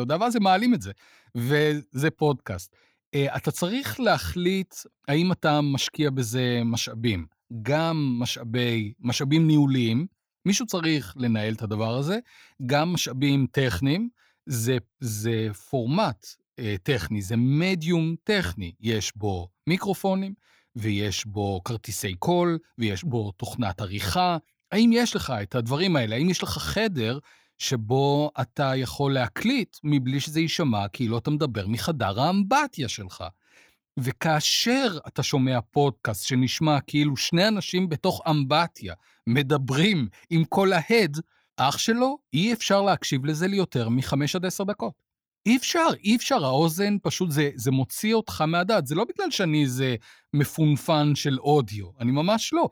ואז הם מעלים את זה. וזה פודקאסט. אה, אתה צריך להחליט האם אתה משקיע בזה משאבים. גם משאבי, משאבים ניהוליים. מישהו צריך לנהל את הדבר הזה, גם משאבים טכניים, זה, זה פורמט אה, טכני, זה מדיום טכני, יש בו מיקרופונים, ויש בו כרטיסי קול, ויש בו תוכנת עריכה. האם יש לך את הדברים האלה? האם יש לך חדר שבו אתה יכול להקליט מבלי שזה יישמע כאילו לא אתה מדבר מחדר האמבטיה שלך? וכאשר אתה שומע פודקאסט שנשמע כאילו שני אנשים בתוך אמבטיה מדברים עם כל ההד, אך שלא, אי אפשר להקשיב לזה ליותר מחמש עד עשר דקות. אי אפשר, אי אפשר, האוזן פשוט, זה, זה מוציא אותך מהדעת. זה לא בגלל שאני איזה מפונפן של אודיו, אני ממש לא,